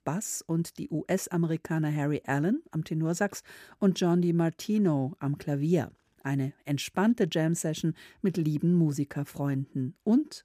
Bass und die US Amerikaner Harry Allen am Tenorsachs und John Di Martino am Klavier. Eine entspannte Jam-Session mit lieben Musikerfreunden und